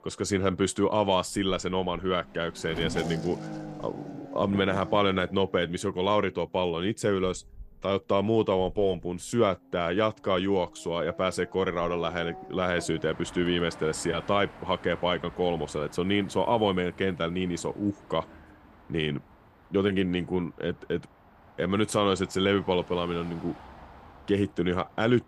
koska siinä pystyy avaamaan sillä sen oman hyökkäykseen ja sen niin kuin, me nähdään paljon näitä nopeita, missä joko Lauri tuo pallon itse ylös tai ottaa muutaman pompun, syöttää, jatkaa juoksua ja pääsee koriraudan lähe- läheisyyteen ja pystyy viimeistelemaan siellä tai hakee paikan kolmoselle. Et se on, niin, se on kentällä niin iso uhka, niin jotenkin niin kuin, et, et, en mä nyt sanoisi, että se levypallopelaaminen on niin kuin, kehittynyt ihan